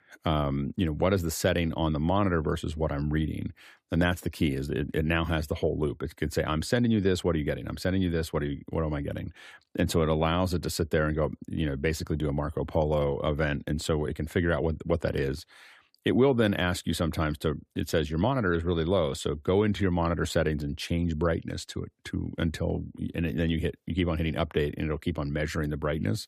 um, you know what is the setting on the monitor versus what I'm reading, and that's the key. Is it, it now has the whole loop? It could say I'm sending you this. What are you getting? I'm sending you this. What are you, what am I getting? And so it allows it to sit there and go. You know, basically do a Marco Polo event, and so it can figure out what, what that is. It will then ask you sometimes to. It says your monitor is really low, so go into your monitor settings and change brightness to it to until and then you hit you keep on hitting update, and it'll keep on measuring the brightness,